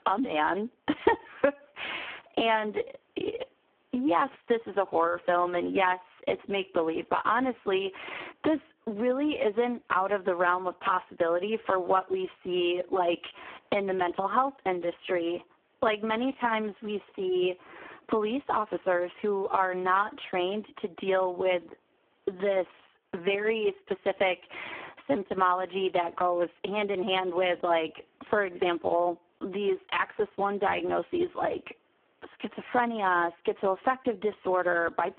a man and yes this is a horror film and yes it's make believe but honestly this really isn't out of the realm of possibility for what we see like in the mental health industry, like many times we see police officers who are not trained to deal with this very specific symptomology that goes hand in hand with, like for example, these Axis One diagnoses like schizophrenia, schizoaffective disorder,